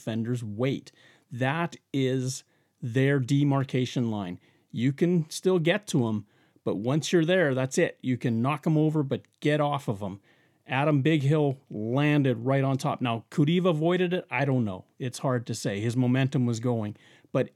weight. That is their demarcation line you can still get to him but once you're there that's it you can knock him over but get off of him adam big hill landed right on top now could he have avoided it i don't know it's hard to say his momentum was going but